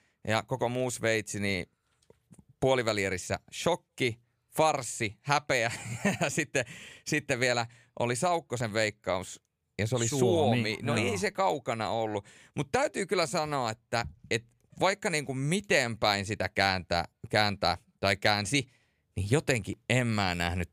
Ja koko muu Sveitsi, niin puolivälierissä shokki, farsi, häpeä ja sitten, sitten vielä oli Saukkosen veikkaus ja se oli Suomi. Suomi. No ei niin se kaukana ollut, mutta täytyy kyllä sanoa, että et vaikka niinku mitenpäin sitä kääntää, kääntää tai käänsi, niin jotenkin en mä nähnyt